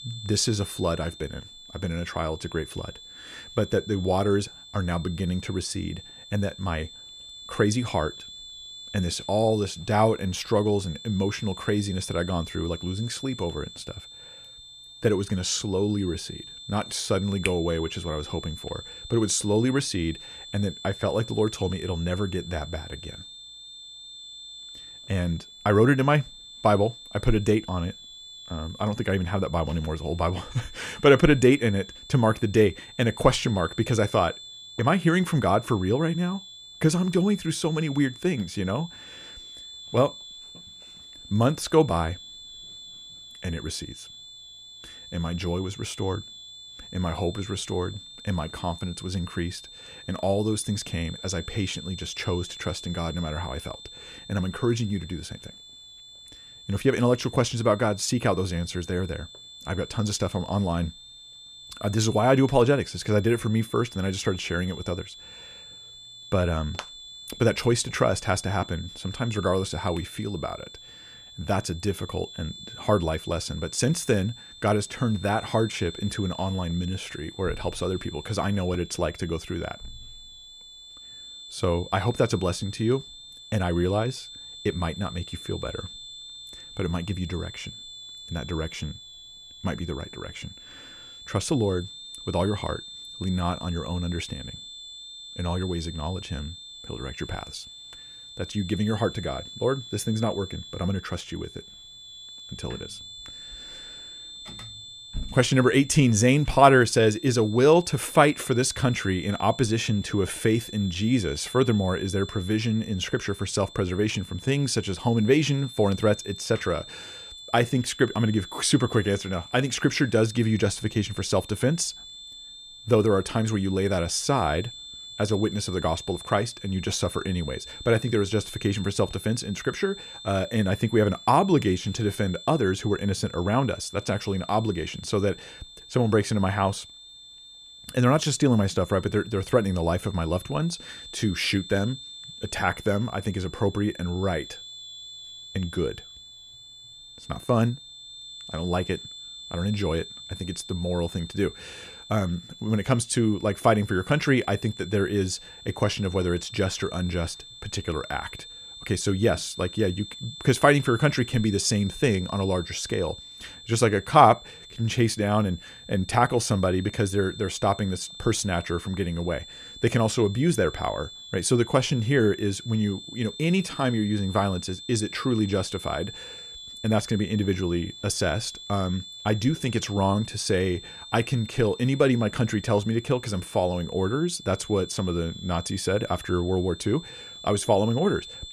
this is a flood i've been in i've been in a trial it's a great flood but that the waters are now beginning to recede and that my crazy heart and this all this doubt and struggles and emotional craziness that i'd gone through like losing sleep over it and stuff that it was going to slowly recede not suddenly go away which is what i was hoping for but it would slowly recede and then i felt like the lord told me it'll never get that bad again and i wrote it in my bible i put a date on it um, i don't think i even have that bible anymore as a whole bible but i put a date in it to mark the day and a question mark because i thought am i hearing from god for real right now because I'm going through so many weird things, you know? Well, months go by and it recedes. And my joy was restored. And my hope is restored. And my confidence was increased. And all those things came as I patiently just chose to trust in God, no matter how I felt. And I'm encouraging you to do the same thing. You know, if you have intellectual questions about God, seek out those answers. They're there. I've got tons of stuff online. Uh, this is why I do apologetics. is because I did it for me first. And then I just started sharing it with others but um but that choice to trust has to happen sometimes regardless of how we feel about it that's a difficult and hard life lesson but since then god has turned that hardship into an online ministry where it helps other people because i know what it's like to go through that so i hope that's a blessing to you and i realize it might not make you feel better but it might give you direction and that direction might be the right direction trust the lord with all your heart lean not on your own understanding in all your ways, acknowledge Him; He'll direct your paths. That's you giving your heart to God. Lord, this thing's not working, but I'm going to trust You with it until it is. Question number eighteen: Zane Potter says, "Is a will to fight for this country in opposition to a faith in Jesus?" Furthermore, is there provision in Scripture for self-preservation from things such as home invasion, foreign threats, etc.? I think script—I'm going to give a super quick answer now. I think Scripture does give you justification for self-defense, though there are times where you lay that aside. As a witness of the gospel of Christ, and you just suffer anyways. But I think there is justification for self defense in scripture. Uh, and I think we have an obligation to defend others who are innocent around us. That's actually an obligation. So that someone breaks into my house and they're not just stealing my stuff, right? But they're, they're threatening the life of my loved ones to shoot them, attack them, I think is appropriate and right and good. It's not fun. I don't like it. I don't enjoy it. I think it's the moral thing to do. Um, when it comes to like fighting for your country, I think that there is a question of whether it's just or unjust particular act. Okay, so yes, like yeah, you because fighting for your country can be the same thing on a larger scale. Just like a cop can chase down and and tackle somebody because they're they're stopping this purse snatcher from getting away. They can also abuse their power, right? So the question here is when you you know any time you're using violence, is is it truly justified? And that's going to be individually assessed. Um, I do think it's wrong to say I can kill anybody my country tells me to kill because I'm following orders. That's what some of the Nazis said after World War II. I was following orders,